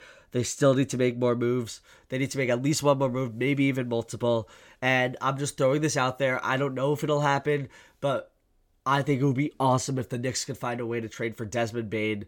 They still need to make more moves. They need to make at least one more move, maybe even multiple. And I'm just throwing this out there. I don't know if it'll happen, but I think it would be awesome if the Knicks could find a way to trade for Desmond Bain